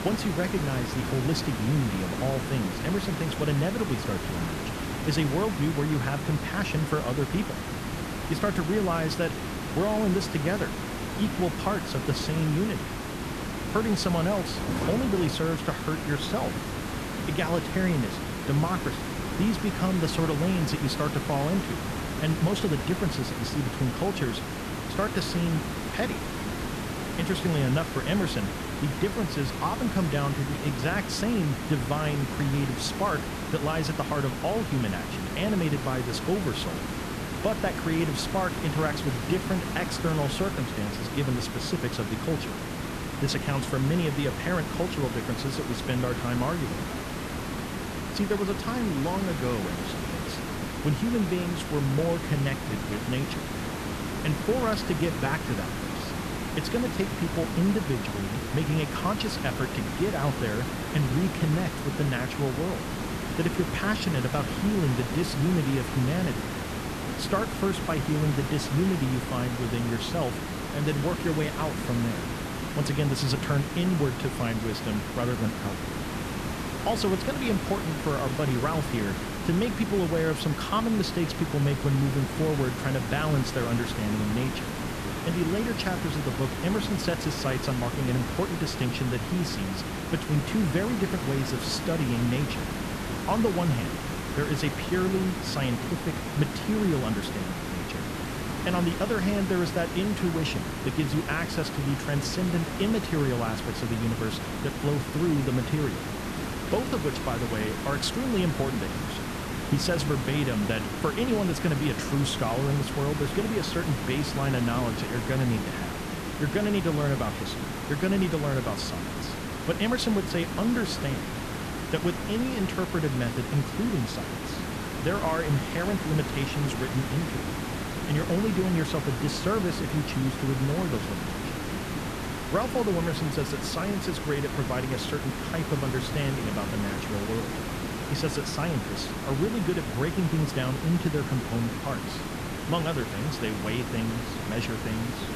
Once you recognize the holistic unity of all things, Emerson thinks what inevitably starts to emerge is a worldview where you have compassion for other people. You start to realize that we're all in this together, equal parts of the same unity. Hurting someone else only really serves to hurt yourself. Egalitarianism, democracy, these become the sort of lanes that you start to fall into, and most of the differences that you see between cultures start to seem petty. Interestingly enough, for Emerson, the differences often come down to the exact same divine creative spark that lies at the heart of all human action, animated by this oversoul. But that creative spark interacts with different external circumstances given the specifics of the culture. This accounts for many of the apparent cultural differences that we spend our time arguing about. See, there was a time long ago, Emerson thinks, when human beings were more connected with nature. And for us to get back to that place, it's going to take people individually making a conscious effort to get out there and reconnect with the natural world. That if you're passionate about healing the disunity of humanity, Start first by healing the disunity you find within yourself and then work your way out from there. Once again, this is a turn inward to find wisdom rather than outward. Also, it's going to be important for our buddy Ralph here to make people aware of some common mistakes people make when moving forward trying to balance their understanding of nature. In the later chapters of the book, Emerson sets his sights on marking an important distinction that he sees between two very different ways of studying nature. On the one hand, there is a purely scientific, material understanding of nature. And on the other hand, there is that intuition that gives you access to the transcendent, immaterial aspects of the universe that flow through the material. Both of which, by the way, are extremely important to Emerson. He says verbatim that for anyone that's going to be a true scholar in this world, there's going to be a certain baseline of knowledge that you're going to need to have. You're going to need to learn about history, you're going to need to learn about science. But Emerson would say, understand. That with any interpretive method, including science, there are inherent limitations written into it, and you're only doing yourself a disservice if you choose to ignore those limitations. Ralph Waldo Emerson says that science is great at providing a certain type of understanding about the natural world. He says that scientists are really good at breaking things down into their component parts. Among other things, they weigh things, measure things,